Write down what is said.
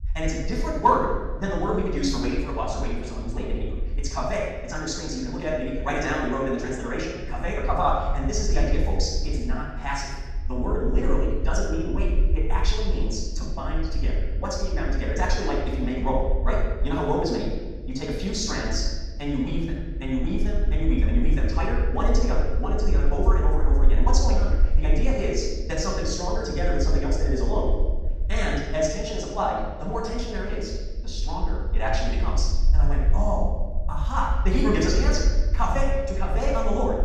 And it's a different word than the word we would use for waiting for a bus or waiting for someone who's late in Hebrew. It's kaveh. It's on your screen so you can look at it, maybe write it down. We wrote it in the transliteration kaveh or kava. And this is the idea, folks. It's not passive. The word literally doesn't mean weight. It actually means to bind together. What's being bound together? It's actually like if you make rope, right? You know how rope is made? You take a few strands and you weave them, and you weave them, and you weave them, and you weave them, you weave them tighter, one into the other, one into the other, over and over and over again. And what's going on there? The idea is. That something stronger together with something else than it is alone. And as tension is applied, the more tension there is, the stronger it actually becomes. And I went, oh, aha, the Hebrew gives us the answer. Kaveh, to kaveh on the Lord